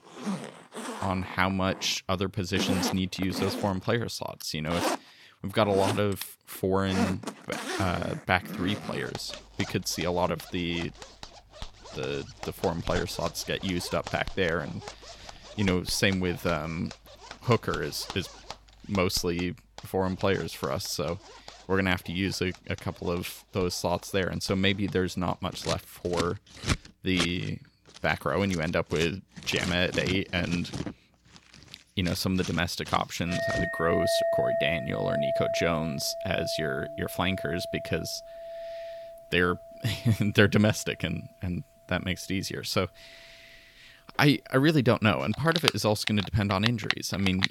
on how much other positions need to use those foreign player slots you know if we've got a lot of foreign uh, back three players we could see a lot of the, the the foreign player slots get used up back there and you know same with um, hooker is is mostly foreign players for us so we're gonna have to use a, a couple of those slots there and so maybe there's not much left for the back row and you end up with JAMA at eight and you know some of the domestic options either gross or corey daniel or nico jones as your your flankers because they're they're domestic and and that makes it easier so i i really don't know and part of it is also gonna depend on injuries i mean